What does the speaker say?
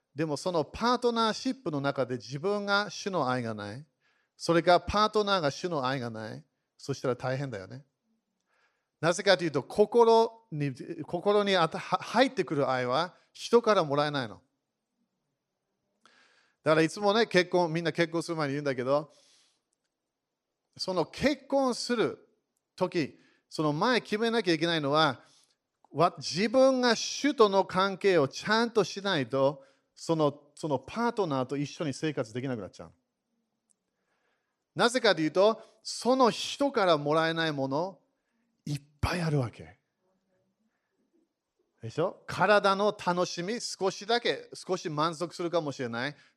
でもそのパートナーシップの中で自分が主の愛がない、それからパートナーが主の愛がない、そしたら大変だよね。なぜかというと心に、心に入ってくる愛は人からもらえないの。だからいつもね、結婚、みんな結婚する前に言うんだけど、その結婚するとき、その前決めなきゃいけないのは、自分が主との関係をちゃんとしないとその、そのパートナーと一緒に生活できなくなっちゃう。なぜかというと、その人からもらえないもの、いっぱいあるわけ。でしょ体の楽しみ、少しだけ、少し満足するかもしれない